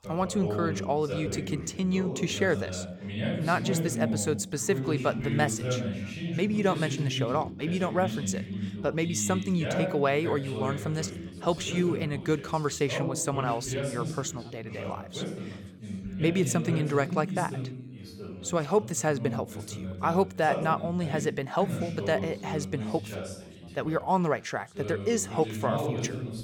I want to encourage all of you to continue to share this, not just this episode specifically, but the message. Maybe you don't mention the show at all. Maybe you don't reference it, but maybe something you take away or you learn from this helps you in a good conversation with someone else in your personal day to day lives. Maybe it's something indirect like that. So I hope this has been helpful to you. I hope that not only has it been helpful, but that it has been hopeful, that we are on the right track, that there is hope for our future,